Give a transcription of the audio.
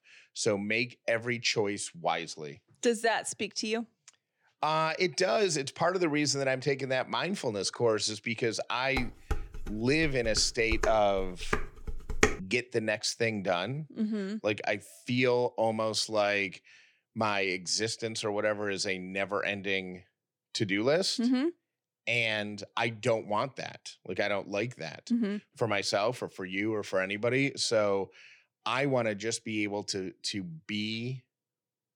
so make every choice wisely does that speak to you uh, it does it's part of the reason that i'm taking that mindfulness course is because i live in a state of get the next thing done mm-hmm. like i feel almost like my existence or whatever is a never-ending to-do list mm-hmm. and i don't want that like i don't like that mm-hmm. for myself or for you or for anybody so i want to just be able to to be